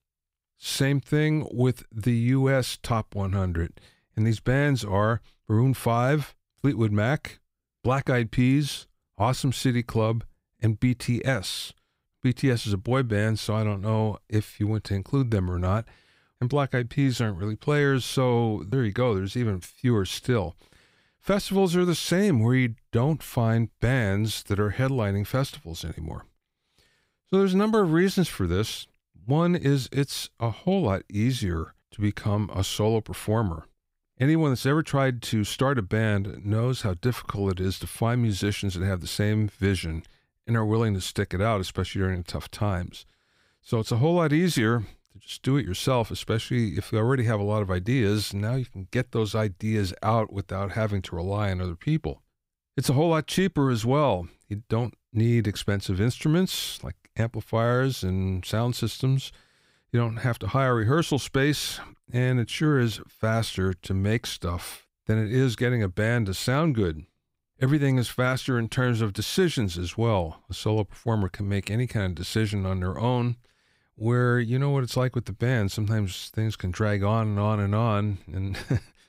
same thing with the us top 100 and these bands are maroon 5 fleetwood mac black eyed peas awesome city club and bts bts is a boy band so i don't know if you want to include them or not and black eyed peas aren't really players so there you go there's even fewer still festivals are the same where you don't find bands that are headlining festivals anymore so, there's a number of reasons for this. One is it's a whole lot easier to become a solo performer. Anyone that's ever tried to start a band knows how difficult it is to find musicians that have the same vision and are willing to stick it out, especially during the tough times. So, it's a whole lot easier to just do it yourself, especially if you already have a lot of ideas. Now you can get those ideas out without having to rely on other people. It's a whole lot cheaper as well. You don't need expensive instruments like Amplifiers and sound systems. You don't have to hire rehearsal space, and it sure is faster to make stuff than it is getting a band to sound good. Everything is faster in terms of decisions as well. A solo performer can make any kind of decision on their own, where you know what it's like with the band. Sometimes things can drag on and on and on, and